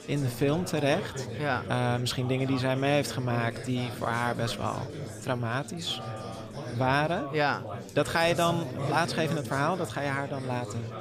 in de film terecht. Ja. Uh, misschien dingen die zij mee heeft gemaakt, die voor haar best wel traumatisch waren. Ja. Dat ga je dan een plaats geven in het verhaal. Dat ga je haar dan laten